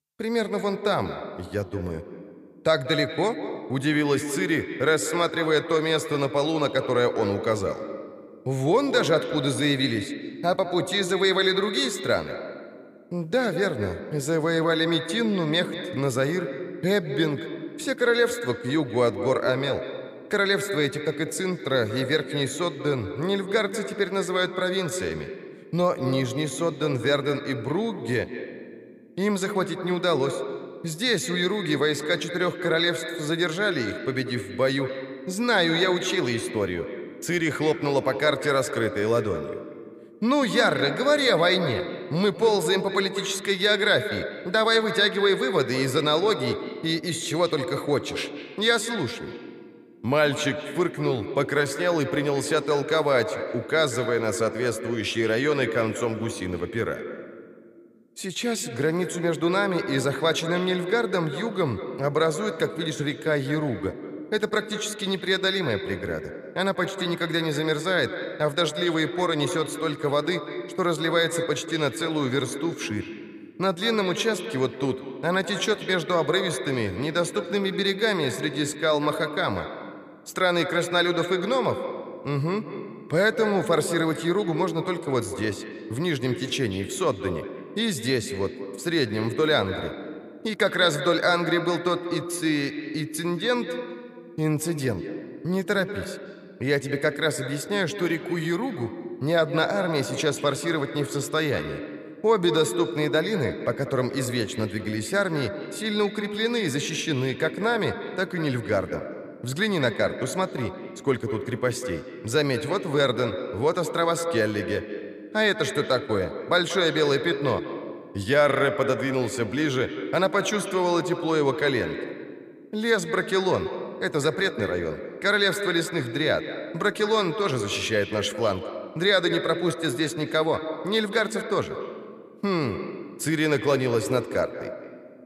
Примерно вон там, я думаю. Так далеко? Удивилась Цири, рассматривая то место на полу, на которое он указал. Вон даже откуда заявились. А по пути завоевали другие страны. «Да, верно. Завоевали Митинну, Мехт, Назаир, Эббинг, все королевства к югу от гор Амел. Королевства эти, как и Цинтра и Верхний Содден, нильфгардцы теперь называют провинциями. Но Нижний Содден, Верден и Бругге им захватить не удалось. Здесь у Ируги войска четырех королевств задержали их, победив в бою. Знаю, я учила историю». Цири хлопнула по карте, раскрытой ладонью. «Ну, Ярре, говори о войне!» Мы ползаем по политической географии. Давай вытягивай выводы из аналогий и из чего только хочешь. Я слушаю». Мальчик фыркнул, покраснел и принялся толковать, указывая на соответствующие районы концом гусиного пера. «Сейчас границу между нами и захваченным Нильфгардом югом образует, как видишь, река Еруга. Это практически непреодолимая преграда. Она почти никогда не замерзает, а в дождливые поры несет столько воды, что разливается почти на целую версту вширь. На длинном участке вот тут она течет между обрывистыми, недоступными берегами среди скал Махакама. Страны краснолюдов и гномов? Угу. Поэтому форсировать Яругу можно только вот здесь, в нижнем течении, в Соддане. И здесь вот, в среднем, вдоль Ангри. И как раз вдоль Ангрии был тот Ици... Ицендент? Инцидент. Не торопись. Я тебе как раз объясняю, что реку Яругу ни одна армия сейчас форсировать не в состоянии. Обе доступные долины, по которым извечно двигались армии, сильно укреплены и защищены как нами, так и Нильфгардом. Взгляни на карту, смотри, сколько тут крепостей. Заметь, вот Верден, вот острова Скеллиге. А это что такое? Большое белое пятно. Ярре пододвинулся ближе, она почувствовала тепло его коленки. Лес Бракелон. Это запретный район. Королевство лесных дриад. Бракелон тоже защищает наш фланг. Дриады не пропустят здесь никого. львгарцев тоже». «Хм...» — Цири наклонилась над картой.